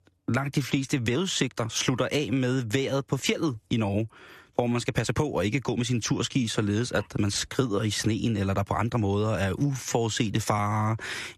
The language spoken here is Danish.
langt de fleste vævesigter slutter af med vejret på fjellet i Norge, hvor man skal passe på at ikke gå med sin turski, således at man skrider i sneen, eller der på andre måder er uforudsete farer